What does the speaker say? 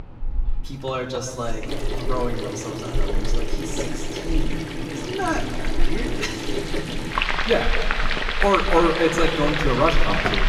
people are just like throwing themselves at him. And It's like he's 16. Isn't that mm-hmm. weird? yeah. Or or it's like going to a Rush concert,